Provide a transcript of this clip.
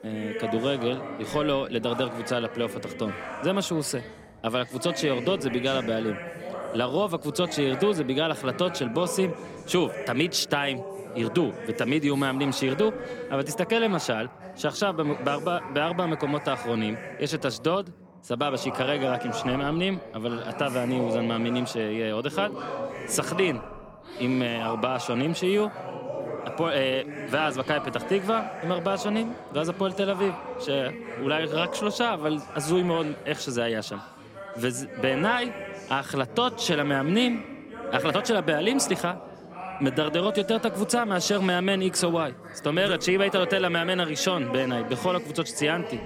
אה, כדורגל יכול לו לדרדר קבוצה לפלייאוף התחתון, זה מה שהוא עושה, אבל הקבוצות שיורדות זה בגלל הבעלים, לרוב הקבוצות שירדו זה בגלל החלטות של בוסים, שוב תמיד שתיים ירדו ותמיד יהיו מאמנים שירדו, אבל תסתכל למשל שעכשיו בארבע, בארבע המקומות האחרונים יש את אשדוד, סבבה שהיא כרגע רק עם שני מאמנים, אבל אתה ואני אוזן מאמינים שיהיה עוד אחד, סחדין, עם ארבעה uh, שונים שיהיו, כן. הפול, uh, ואז מכבי פתח תקווה עם ארבעה שונים, ואז הפועל תל אביב, שאולי רק שלושה, אבל הזוי מאוד איך שזה היה שם. ובעיניי ההחלטות של המאמנים, ההחלטות של הבעלים סליחה, מדרדרות יותר את הקבוצה מאשר מאמן x או y. זאת אומרת שאם היית נותן למאמן הראשון בעיניי, בכל הקבוצות שציינתי,